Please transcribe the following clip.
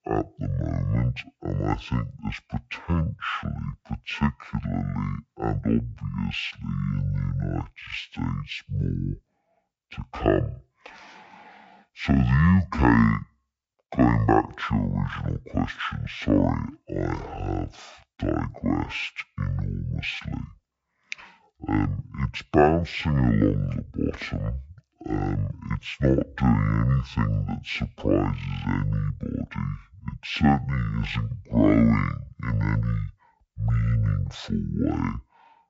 at the moment, and I think there's potentially, particularly and obviously, in the United States, more to come. So the UK, going back to your original question, sorry, I have digressed enormously. Um, it's bouncing along the bottom. Um, it's not doing anything that surprises anybody. It certainly isn't growing in any meaningful way.